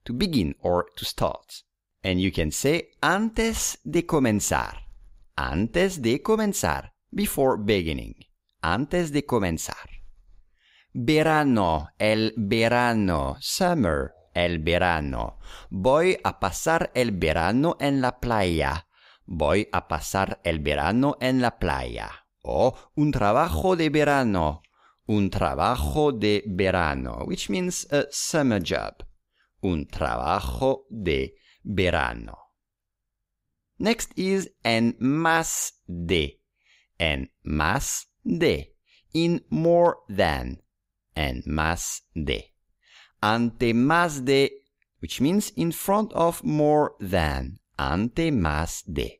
to begin or to start. And you can say, antes de comenzar. Antes de comenzar. Before beginning. Antes de comenzar. Verano. El verano. Summer. El verano. Voy a pasar el verano en la playa. Voy a pasar el verano en la playa. O un trabajo de verano. Un trabajo de verano. Which means a summer job. Un trabajo de Verano. Next is en más de, en más de, in more than, en más de, ante más de, which means in front of more than, ante más de,